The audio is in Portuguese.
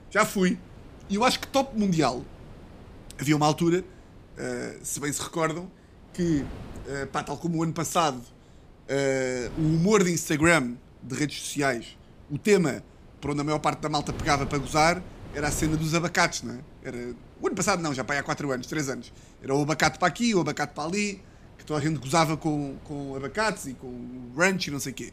já fui. E eu acho que top mundial. Havia uma altura, uh, se bem se recordam. Que, uh, pá, tal como o ano passado, uh, o humor de Instagram, de redes sociais, o tema para onde a maior parte da malta pegava para gozar era a cena dos abacates, não é? era, O ano passado, não, já para aí há 4 anos, 3 anos. Era o abacate para aqui, o abacate para ali, que toda a gente gozava com, com abacates e com ranch e não sei o quê.